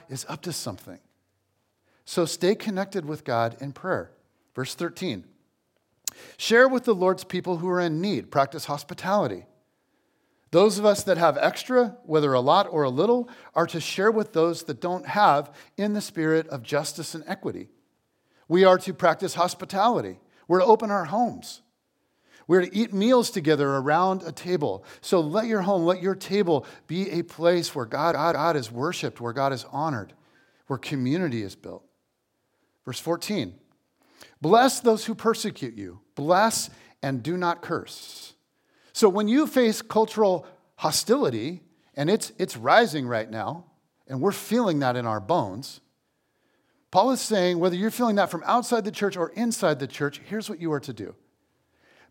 is up to something. So stay connected with God in prayer. Verse 13, share with the Lord's people who are in need. Practice hospitality. Those of us that have extra, whether a lot or a little, are to share with those that don't have in the spirit of justice and equity. We are to practice hospitality. We're to open our homes. We're to eat meals together around a table. So let your home, let your table be a place where God is worshiped, where God is honored, where community is built. Verse 14, bless those who persecute you. Bless and do not curse. So, when you face cultural hostility, and it's, it's rising right now, and we're feeling that in our bones, Paul is saying, whether you're feeling that from outside the church or inside the church, here's what you are to do